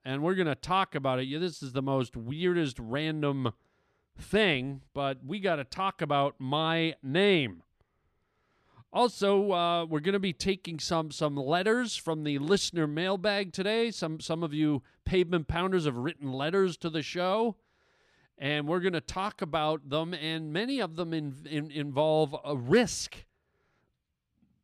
and we're gonna talk about it. Yeah, this is the most weirdest, random thing, but we gotta talk about my name. Also, uh, we're gonna be taking some some letters from the listener mailbag today. Some some of you pavement pounders have written letters to the show, and we're gonna talk about them. And many of them in, in, involve a risk.